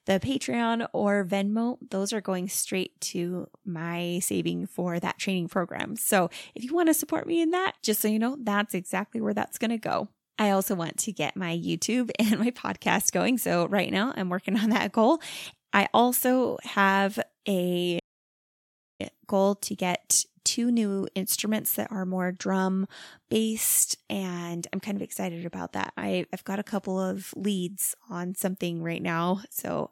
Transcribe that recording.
the Patreon or Venmo, those are going straight to my saving for that training program. So if you want to support me in that, just so you know, that's exactly where that's going to go. I also want to get my YouTube and my podcast going. So right now I'm working on that goal. I also have a goal to get two new instruments that are more drum based and I'm kind of excited about that. I, I've got a couple of leads on something right now. So